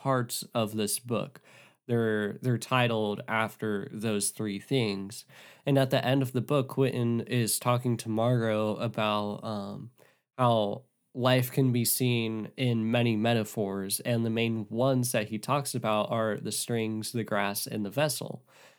of this book they're they're titled after those three things and at the end of the book quentin is talking to margot about um, how life can be seen in many metaphors and the main ones that he talks about are the strings the grass and the vessel